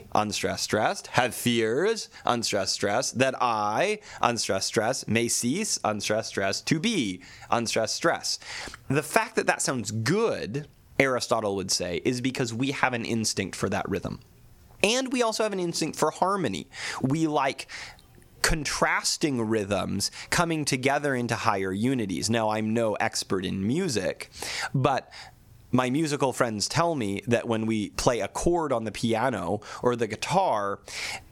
unstressed stressed have fears unstressed stressed that I unstressed stressed may cease unstressed stressed to be. Unstressed stress. The fact that that sounds good, Aristotle would say, is because we have an instinct for that rhythm. And we also have an instinct for harmony. We like contrasting rhythms coming together into higher unities. Now, I'm no expert in music, but my musical friends tell me that when we play a chord on the piano or the guitar,